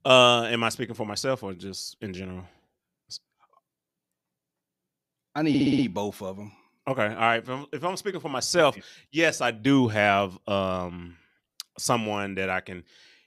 am i speaking for myself or just in general i need both of them okay all right if i'm, if I'm speaking for myself yes i do have um someone that i can